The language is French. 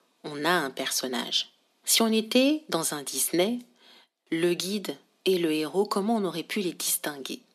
on a un personnage. Si on était dans un Disney, le guide et le héros, comment on aurait pu les distinguer